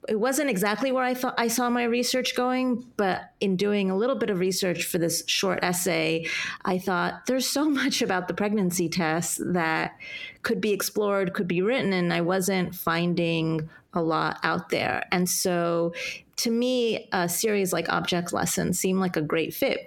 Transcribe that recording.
it wasn't exactly where I thought I saw my research going, but in doing a little bit of research for this short essay, I thought there's so much about the pregnancy test that could be explored, could be written, and I wasn't finding a lot out there. And so to me, a series like Object Lessons seemed like a great fit